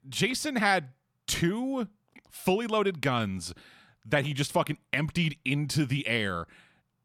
jason had two fully loaded guns that he just fucking emptied into the air